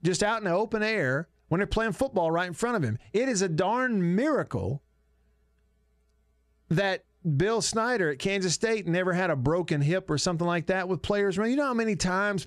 just out in the open air when they're playing football right in front of him. It is a darn miracle that Bill Snyder at Kansas State never had a broken hip or something like that with players. You know how many times